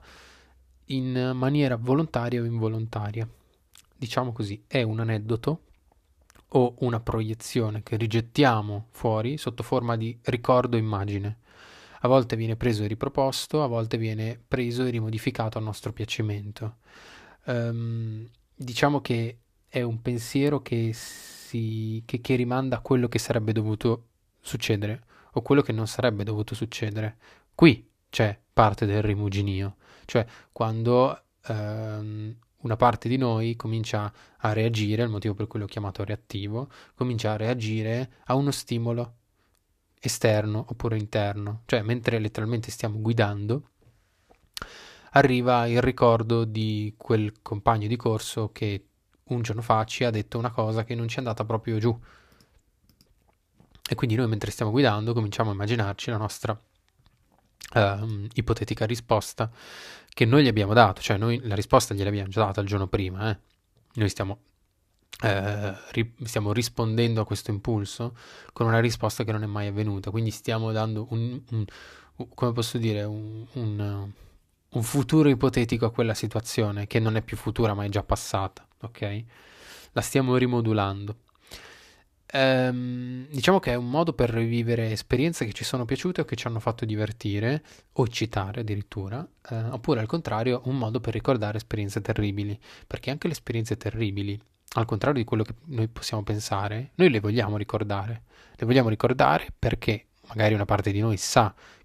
in maniera volontaria o involontaria. Diciamo così: è un aneddoto o una proiezione che rigettiamo fuori sotto forma di ricordo-immagine. A volte viene preso e riproposto, a volte viene preso e rimodificato a nostro piacimento. Um, diciamo che. È un pensiero che, si, che, che rimanda a quello che sarebbe dovuto succedere, o quello che non sarebbe dovuto succedere. Qui c'è parte del rimuginio, cioè quando ehm, una parte di noi comincia a reagire, il motivo per cui l'ho chiamato reattivo. Comincia a reagire a uno stimolo esterno oppure interno. Cioè mentre letteralmente stiamo guidando, arriva il ricordo di quel compagno di corso che un giorno fa ci ha detto una cosa che non ci è andata proprio giù. E quindi noi mentre stiamo guidando cominciamo a immaginarci la nostra uh, ipotetica risposta che noi gli abbiamo dato, cioè noi la risposta gliel'abbiamo già data il giorno prima, eh. noi stiamo, uh, ri- stiamo rispondendo a questo impulso con una risposta che non è mai avvenuta, quindi stiamo dando un, un, un, come posso dire, un, un, un futuro ipotetico a quella situazione che non è più futura ma è già passata. Ok? La stiamo rimodulando. Ehm, diciamo che è un modo per rivivere esperienze che ci sono piaciute o che ci hanno fatto divertire, o citare addirittura, ehm, oppure al contrario, un modo per ricordare esperienze terribili, perché anche le esperienze terribili, al contrario di quello che noi possiamo pensare, noi le vogliamo ricordare. Le vogliamo ricordare perché magari una parte di noi sa